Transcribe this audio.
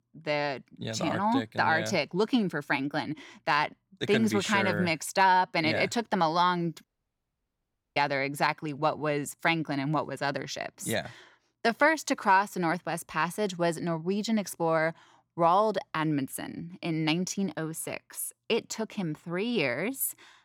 the yeah, channel, the Arctic, the Arctic the, yeah. looking for Franklin that it things were sure. kind of mixed up and it, yeah. it took them a long together exactly what was Franklin and what was other ships. Yeah. The first to cross the Northwest Passage was Norwegian explorer Rald Amundsen in 1906. It took him three years,